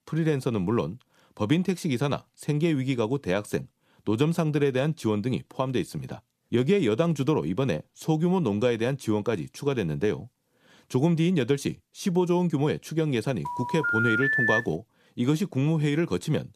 프리랜서는 물론 법인 택시기사나 생계위기가구 대학생, 노점상들에 대한 지원 등이 포함되어 있습니다. 여기에 여당 주도로 이번에 소규모 농가에 대한 지원까지 추가됐는데요. 조금 뒤인 8시 15조 원 규모의 추경 예산이 국회 본회의를 통과하고 이것이 국무회의를 거치면